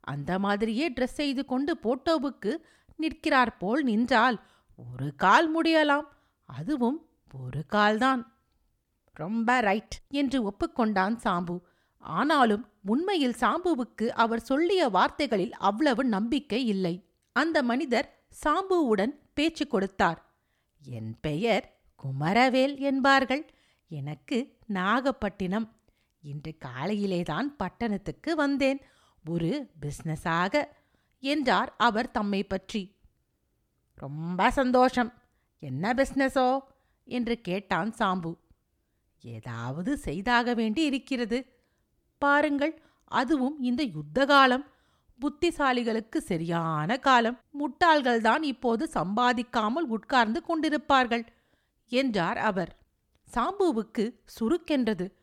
அந்த மாதிரியே ட்ரெஸ் செய்து கொண்டு போட்டோவுக்கு நிற்கிறார் போல் நின்றால் ஒரு கால் முடியலாம் அதுவும் ஒரு கால் தான் ரொம்ப ரைட் என்று ஒப்புக்கொண்டான் சாம்பு ஆனாலும் உண்மையில் சாம்புவுக்கு அவர் சொல்லிய வார்த்தைகளில் அவ்வளவு நம்பிக்கை இல்லை அந்த மனிதர் சாம்புவுடன் பேச்சு கொடுத்தார் என் பெயர் குமரவேல் என்பார்கள் எனக்கு நாகப்பட்டினம் இன்று காலையிலேதான் பட்டணத்துக்கு வந்தேன் ஒரு பிசினஸாக என்றார் அவர் தம்மை பற்றி ரொம்ப சந்தோஷம் என்ன பிஸ்னஸோ என்று கேட்டான் சாம்பு ஏதாவது செய்தாக வேண்டி இருக்கிறது பாருங்கள் அதுவும் இந்த யுத்த காலம் புத்திசாலிகளுக்கு சரியான காலம் முட்டாள்கள்தான் இப்போது சம்பாதிக்காமல் உட்கார்ந்து கொண்டிருப்பார்கள் என்றார் அவர் சாம்புவுக்கு சுருக்கென்றது